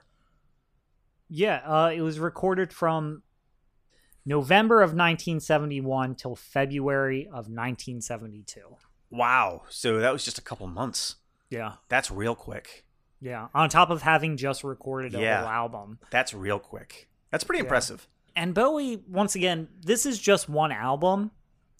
yeah uh, it was recorded from november of 1971 till february of 1972 wow so that was just a couple months yeah that's real quick yeah on top of having just recorded a whole yeah. album that's real quick that's pretty yeah. impressive and bowie once again this is just one album